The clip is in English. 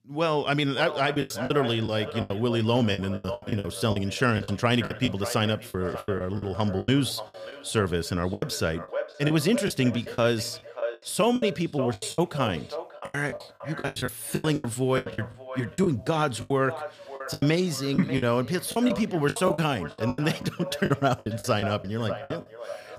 Well, I mean, I, I was literally like you know Willie Loman in the you know selling insurance and trying to get people to sign up for for our little humble news service and our website. And it was interesting because so many people were so kind. Eric, you guys are filling a void. You're you're doing God's work. It's amazing, you know. And so many people were so kind, and then they don't turn around and sign up. And you're like, "Well,